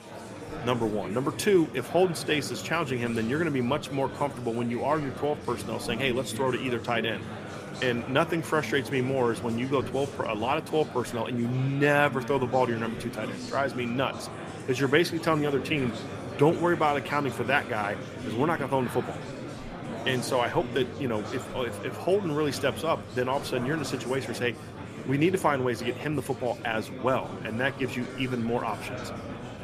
Number one, number two, if Holden Stace is challenging him, then you're going to be much more comfortable when you are in your 12 personnel saying, "Hey, let's throw to either tight end." And nothing frustrates me more is when you go 12, a lot of 12 personnel, and you never throw the ball to your number two tight end. Drives me nuts because you're basically telling the other team. Don't worry about accounting for that guy because we're not going to throw him the football. And so I hope that, you know, if if if Holden really steps up, then all of a sudden you're in a situation where you say, we need to find ways to get him the football as well. And that gives you even more options.